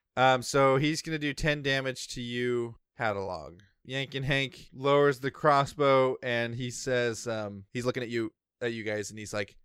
so he's going to do 10 damage to you Hadalog. Yank and Hank lowers the crossbow and he says um, he's looking at you at you guys and he's like